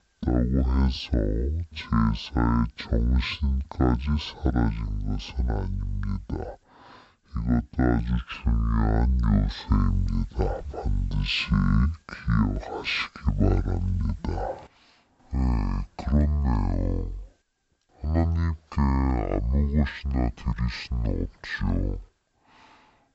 해서 제사의 정신까지 사라진 것은 아닙니다. 이것도 아주 중요한 요소입니다. 반드시 기억하시기 바랍니다. 네, 그렇네요. 하나님께 아무 것이나 드릴 수는 없죠.